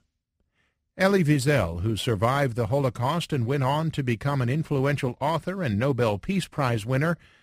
Elie Wiesel, who survived the Holocaust and went on to become an influential author and Nobel Peace Prize winner,